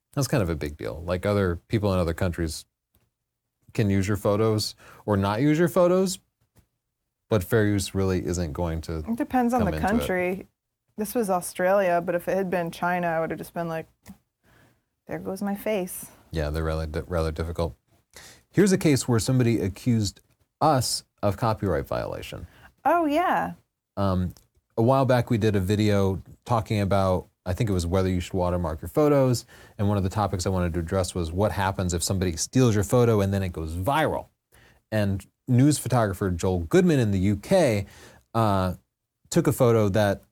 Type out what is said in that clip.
That's kind of a big deal. Like other people in other countries can use your photos or not use your photos, but fair use really isn't going to. It depends on come the country. This was Australia, but if it had been China, I would have just been like, there goes my face. Yeah, they're rather, rather difficult. Here's a case where somebody accused us of copyright violation. Oh yeah. Um, a while back, we did a video talking about I think it was whether you should watermark your photos. And one of the topics I wanted to address was what happens if somebody steals your photo and then it goes viral. And news photographer Joel Goodman in the UK uh, took a photo that